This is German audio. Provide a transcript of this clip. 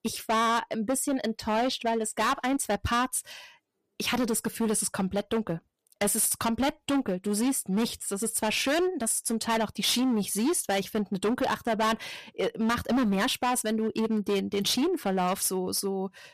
Ich war ein bisschen enttäuscht, weil es gab ein, zwei Parts. Ich hatte das Gefühl, es ist komplett dunkel. Es ist komplett dunkel, du siehst nichts. Das ist zwar schön, dass du zum Teil auch die Schienen nicht siehst, weil ich finde, eine Dunkelachterbahn macht immer mehr Spaß, wenn du eben den, den Schienenverlauf so, so